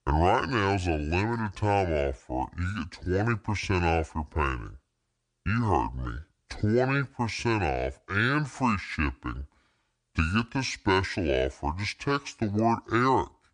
And right now is a limited time offer, you get 20% off your painting. You heard me. 20% off and free shipping. To get the special offer, just text the word ERIC